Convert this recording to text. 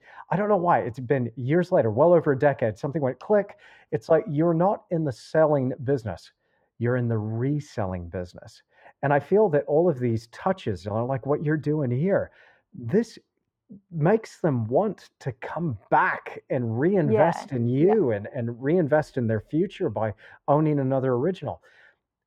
I don't know why it's been years later well over a decade something went click it's like you're not in the selling business you're in the reselling business and I feel that all of these touches are like what you're doing here this makes them want to come back and reinvest yeah. in you yeah. and and reinvest in their future by owning another original